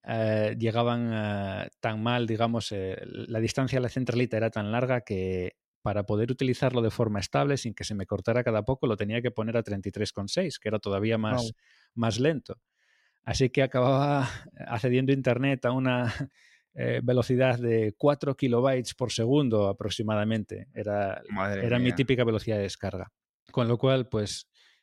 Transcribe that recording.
eh, llegaban eh, tan mal, digamos, eh, la distancia a la centralita era tan larga que para poder utilizarlo de forma estable, sin que se me cortara cada poco, lo tenía que poner a 33,6, que era todavía más más lento. Así que acababa accediendo a internet a una. Eh, velocidad de 4 kilobytes por segundo aproximadamente era, era mi típica velocidad de descarga con lo cual pues